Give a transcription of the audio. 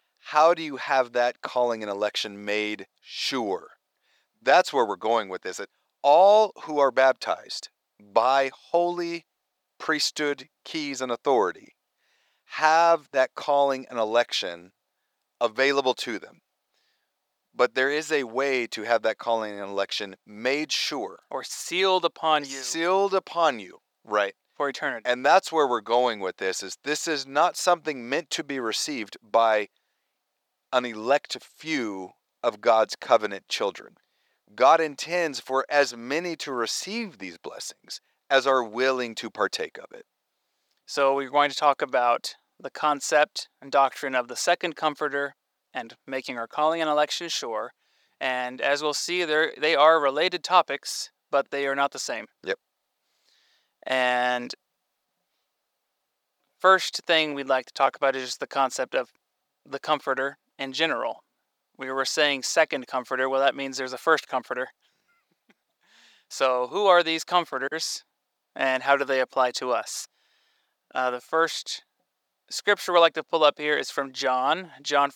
how do you have that calling and election made sure? That's where we're going with this. That all who are baptized by holy priesthood keys and authority have that calling and election available to them. But there is a way to have that calling and election made sure or sealed upon you, sealed upon you, right for eternity. And that's where we're going with this. Is this is not something meant to be received by an elect few of God's covenant children. God intends for as many to receive these blessings as are willing to partake of it. So we're going to talk about the concept and doctrine of the second comforter and making our calling and election sure. And as we'll see there they are related topics, but they are not the same. Yep. And first thing we'd like to talk about is just the concept of the comforter in general, we were saying second comforter. Well, that means there's a first comforter. So, who are these comforters, and how do they apply to us? Uh, the first scripture we like to pull up here is from John, John